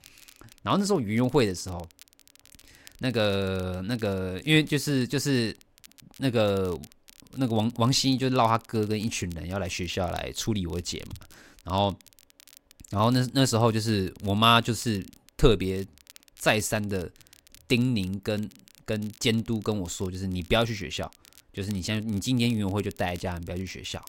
。然后那时候云动会的时候，那个那个，因为就是就是那个那个王王心怡就闹他哥跟一群人要来学校来处理我姐嘛。然后然后那那时候就是我妈就是特别再三的。丁宁跟跟监督跟我说，就是你不要去学校，就是你先你今天运动会就待在家里，不要去学校